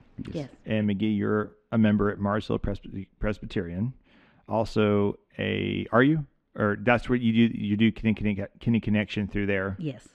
yes. And McGee, you're a member at Mars Hill Presby- Presbyterian. Also, a are you? Or that's what you do? You do Kenny K- K- K- K- K- Connection through there. Yes.